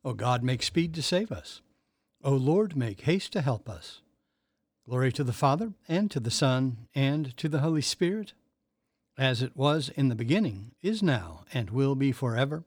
O oh God, make speed to save us. O oh Lord, make haste to help us. Glory to the Father, and to the Son, and to the Holy Spirit, as it was in the beginning, is now, and will be forever.